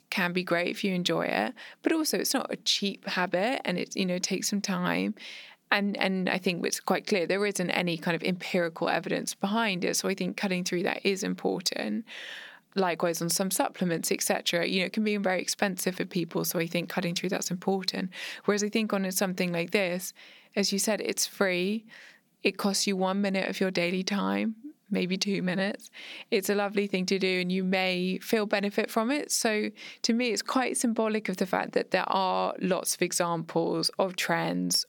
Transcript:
can be great if you enjoy it but also it's not a cheap habit and it you know takes some time and and i think it's quite clear there isn't any kind of empirical evidence behind it so i think cutting through that is important likewise on some supplements et cetera you know it can be very expensive for people so i think cutting through that's important whereas i think on something like this as you said it's free it costs you one minute of your daily time maybe two minutes it's a lovely thing to do and you may feel benefit from it so to me it's quite symbolic of the fact that there are lots of examples of trends